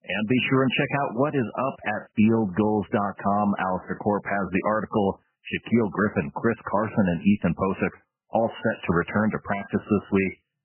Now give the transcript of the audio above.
And be sure and check out what is up at fieldgoals.com. Alistair Corp has the article Shaquille Griffin, Chris Carson, and Ethan Posick all set to return to practice this week.